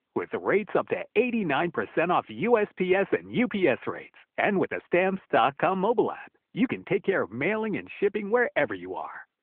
with rates up to 89% off USPS and UPS rates. And with the stamps.com mobile app, you can take care of mailing and shipping wherever you are.